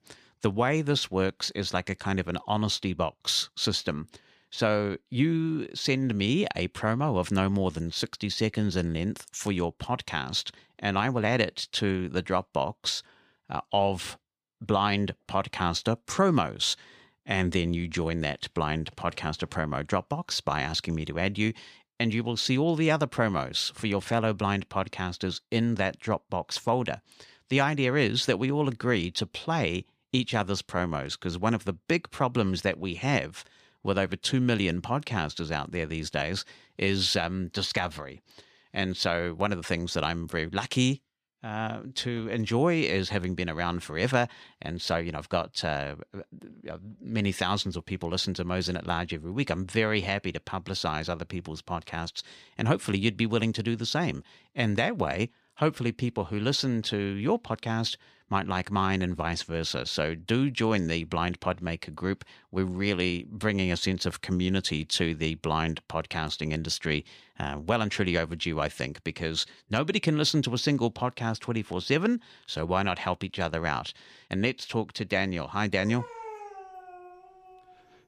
The way this works is like a kind of an honesty box system. So you send me a promo of no more than 60 seconds in length for your podcast, and I will add it to the Dropbox of blind podcaster promos. And then you join that blind podcaster promo Dropbox by asking me to add you, and you will see all the other promos for your fellow blind podcasters in that Dropbox folder. The idea is that we all agree to play each other's promos, because one of the big problems that we have with over 2 million podcasters out there these days is um, discovery. And so one of the things that I'm very lucky uh, to enjoy is having been around forever. And so, you know, I've got uh, many thousands of people listen to Mosin at Large every week. I'm very happy to publicize other people's podcasts, and hopefully you'd be willing to do the same. And that way, Hopefully, people who listen to your podcast might like mine and vice versa. So do join the Blind Podmaker group. We're really bringing a sense of community to the blind podcasting industry. Uh, well and truly overdue, I think, because nobody can listen to a single podcast 24/7, so why not help each other out? And let's talk to Daniel. Hi, Daniel.